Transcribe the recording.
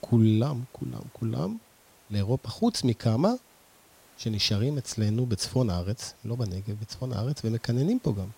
כולם, כולם, כולם לאירופה, חוץ מכמה שנשארים אצלנו בצפון הארץ, לא בנגב, בצפון הארץ, ומקננים פה גם.